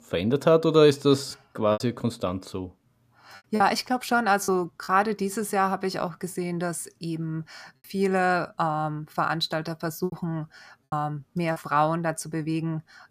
verändert hat oder ist das quasi konstant so? Ja, ich glaube schon. Also gerade dieses Jahr habe ich auch gesehen, dass eben viele ähm, Veranstalter versuchen, ähm, mehr Frauen dazu bewegen,